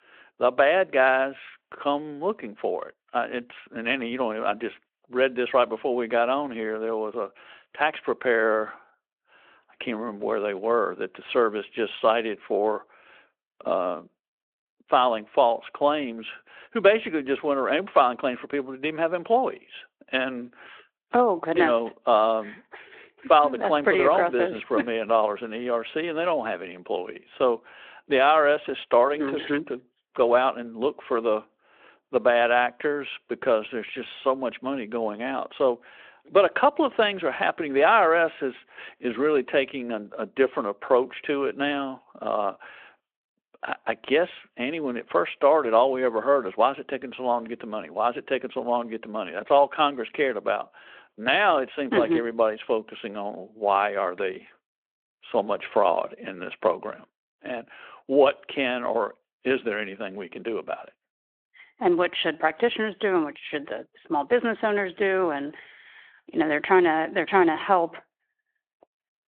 the bad guys come looking for it. Uh, it's, and any you know, I just read this right before we got on here. There was a tax preparer, I can't remember where they were, that the service just cited for uh, filing false claims who basically just went around filing claims for people that didn't have employees. And, oh goodness. you know, um, filed a claim for their own it. business for a million dollars in ERC, and they don't have any employees. So the IRS is starting mm-hmm. to, to go out and look for the the bad actors, because there's just so much money going out. So, but a couple of things are happening. The IRS is is really taking a, a different approach to it now. Uh, I, I guess, Annie, when it first started, all we ever heard is, "Why is it taking so long to get the money? Why is it taking so long to get the money?" That's all Congress cared about. Now it seems mm-hmm. like everybody's focusing on why are they so much fraud in this program, and what can or is there anything we can do about it and what should practitioners do and what should the small business owners do and you know they're trying to they're trying to help